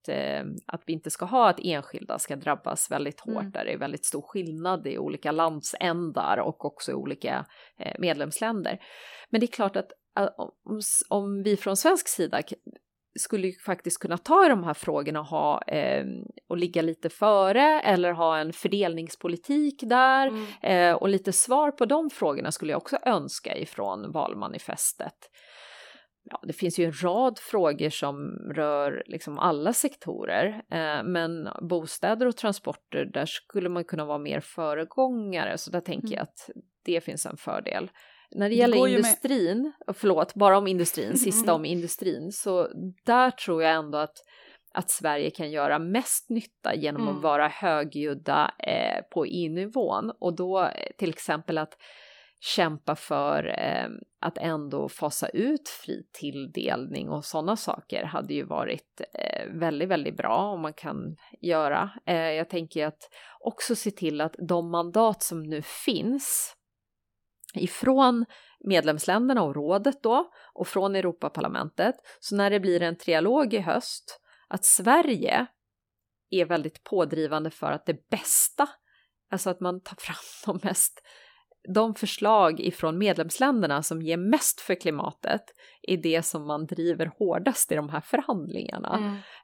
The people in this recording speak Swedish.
att vi inte ska ha att enskilda ska drabbas väldigt hårt mm. där det är väldigt stor skillnad i olika landsändar och också i olika medlemsländer. Men det är klart att om vi från svensk sida skulle ju faktiskt kunna ta i de här frågorna och, ha, eh, och ligga lite före eller ha en fördelningspolitik där mm. eh, och lite svar på de frågorna skulle jag också önska ifrån valmanifestet. Ja, det finns ju en rad frågor som rör liksom alla sektorer eh, men bostäder och transporter där skulle man kunna vara mer föregångare så där tänker mm. jag att det finns en fördel. När det, det gäller industrin, förlåt, bara om industrin, sista mm. om industrin, så där tror jag ändå att, att Sverige kan göra mest nytta genom mm. att vara högljudda eh, på i nivån och då till exempel att kämpa för eh, att ändå fasa ut fri tilldelning och sådana saker hade ju varit eh, väldigt, väldigt bra om man kan göra. Eh, jag tänker att också se till att de mandat som nu finns ifrån medlemsländerna och rådet då och från Europaparlamentet så när det blir en trialog i höst att Sverige är väldigt pådrivande för att det bästa, alltså att man tar fram de mest de förslag ifrån medlemsländerna som ger mest för klimatet är det som man driver hårdast i de här förhandlingarna. Mm.